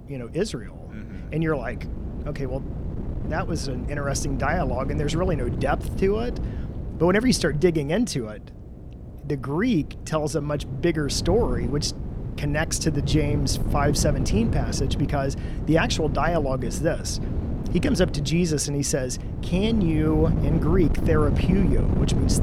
you know Israel." Mm-hmm. And you're like, "Okay, well, that was an interesting dialogue, and there's really no depth to it." But whenever you start digging into it the Greek tells a much bigger story which connects to the James 5:17 passage because the actual dialogue is this he comes up to Jesus and he says can you in Greek therapeuo which means